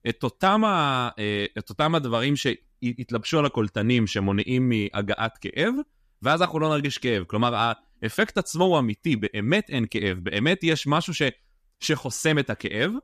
את אותם, ה- uh, את אותם הדברים שהתלבשו על הקולטנים שמונעים מהגעת כאב, ואז אנחנו לא נרגיש כאב, כלומר, אפקט עצמו הוא אמיתי, באמת אין כאב, באמת יש משהו ש... שחוסם את הכאב,